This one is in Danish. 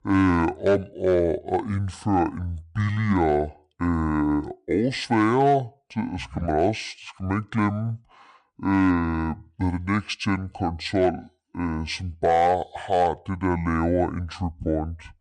ja. øh, om at, at indføre en billigere og øh, sværere, det skal man også, det skal man ikke glemme, øh, med den next-gen-konsol, øh, som bare har det der lavere entry point,